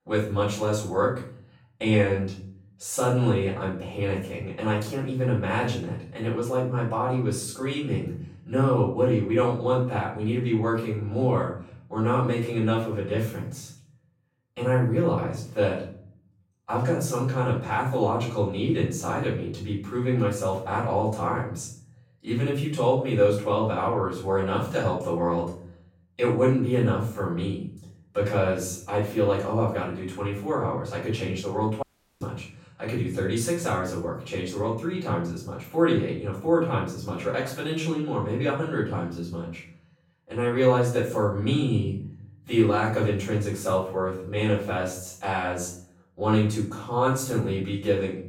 with much less work. And suddenly I'm panicking and I can't even imagine it. And it was like my body was screaming, no, Woody, we don't want that. We need to be working more. We're not making enough of a difference. And I realized that. I've got some kind of pathological need inside of me to be proving myself at all times. Even if you told me those 12 hours were enough to help the world, it wouldn't be enough for me because I'd feel like, oh, I've got to do 24 hours. I could change the world twice much. I could do 36 hours of work, change the world three times as much, 48, you know, four times as much, or exponentially more, maybe 100 times as much. And I realized that for me, the lack of intrinsic self worth manifests as. Wanting to constantly be giving